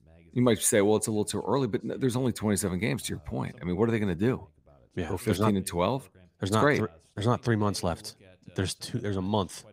You might say, well, it's a little too early, but no, there's only 27 games. To your point, I mean, what are they going to do? Yeah, Go 15 and 12. There's not. 12? There's, it's not great. Thre- there's not three months left. There's two. There's a month